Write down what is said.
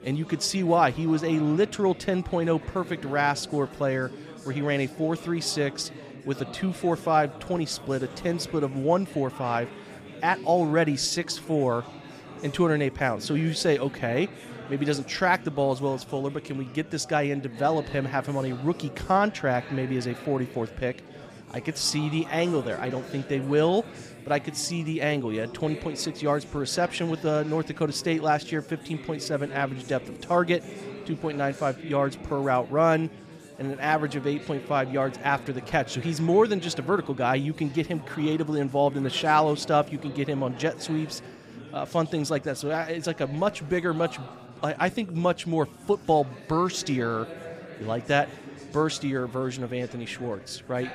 and you could see why he was a literal 10.0 perfect RAS score player, where he ran a 436 with a 245 20 split, a 10 split of 145, at already six four, and 208 pounds. So you say, okay, maybe he doesn't track the ball as well as Fuller, but can we get this guy in, develop him, have him on a rookie contract, maybe as a 44th pick. I could see the angle there. I don't think they will, but I could see the angle. yeah had 20.6 yards per reception with North Dakota State last year, 15.7 average depth of target, 2.95 yards per route run, and an average of 8.5 yards after the catch. So he's more than just a vertical guy. You can get him creatively involved in the shallow stuff, you can get him on jet sweeps, uh, fun things like that. So it's like a much bigger, much, I think, much more football burstier. You like that? burstier version of Anthony Schwartz right